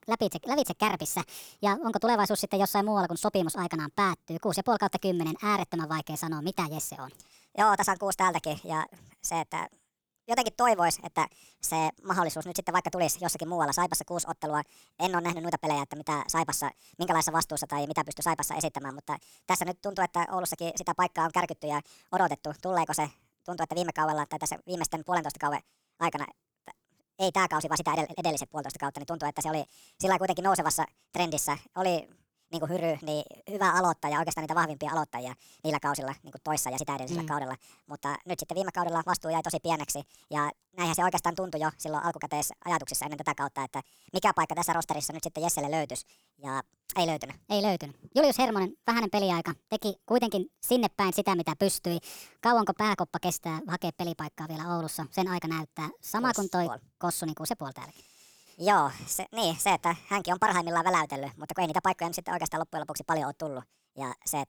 lävitse kärpissä. Ja onko tulevaisuus sitten jossain muualla, kun sopimus aikanaan päättyy? Kuusi ja puoli kautta kymmenen. Äärettömän vaikea sanoa, mitä Jesse on. Joo, tasan kuusi täältäkin. Ja se, että jotenkin toivois että se mahdollisuus nyt sitten vaikka tulisi jossakin muualla saipassa kuusi ottelua en ole nähnyt noita pelejä, että mitä Saipassa, minkälaisessa vastuussa tai mitä pystyy Saipassa esittämään, mutta tässä nyt tuntuu, että Oulussakin sitä paikkaa on kärkytty ja odotettu. Tulleeko se? Tuntuu, että viime kaudella tai tässä viimeisten puolentoista kauden aikana, ei tämä kausi, vaan sitä edelliset puolitoista kautta, niin tuntuu, että se oli sillä kuitenkin nousevassa trendissä. Oli niin kuin hyry, niin hyvä aloittaja, oikeastaan niitä vahvimpia aloittajia niillä kausilla niin kuin toissa ja sitä edellisellä mm. kaudella, mutta nyt sitten viime kaudella vastuu jäi tosi pieneksi ja näinhän se oikeastaan tuntui jo silloin alkukäteisajatuksissa ennen tätä kautta, että mikä paikka tässä rosterissa nyt sitten Jesselle löytyisi ja ei löytynyt. Ei löytynyt. Julius Hermonen, vähänen peliaika, teki kuitenkin sinne päin sitä mitä pystyi kauanko pääkoppa kestää hakea pelipaikkaa vielä Oulussa? Sen aika näyttää sama kuin toi puoli. kossu, niin kuin se puol niin, Joo, se, että hänkin on parhaimmillaan väläytellyt, mutta kun ei niitä paikkoja nyt sitten oikeastaan loppujen lopuksi paljon ole tullut. Ja se,